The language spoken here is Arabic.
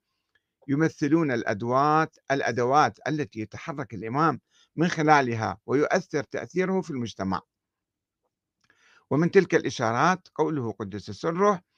يمثلون الأدوات الأدوات التي يتحرك الإمام من خلالها ويؤثر تأثيره في المجتمع ومن تلك الإشارات قوله قدس السره